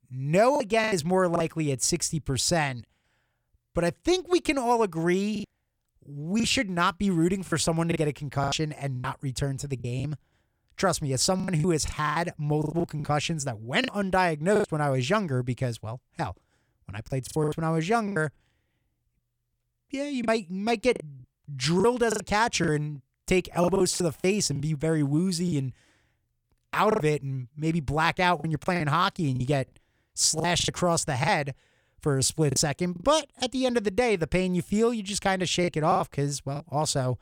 no again is more likely at 60% but i think we can all agree we should not be rooting for someone to get a concussion and not return to the game Trust me, as someone who has had multiple concussions that went undiagnosed when I was younger, because well, hell, when I played sports when I was younger, yeah, you might might get drilled as a catcher and take elbows to the face and be very woozy and out of it and maybe black out when you're playing hockey and you get slashed across the head for a split second. But at the end of the day, the pain you feel, you just kind of shake it off because well, also.